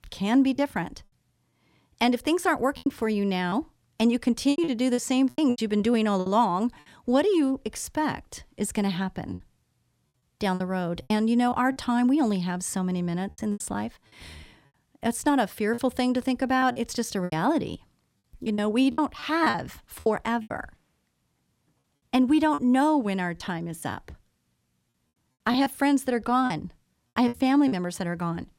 can be different and if things aren't working for you now and you continue to do the same things you've been doing all along what do you expect is going to happen down the road and you know our time we only have so many minutes in this life it's not a fearful thing to think about. It's just a reality. You know, we don't have forever. And we don't know when our time is up. I have friends that are gone. I have family members that are gone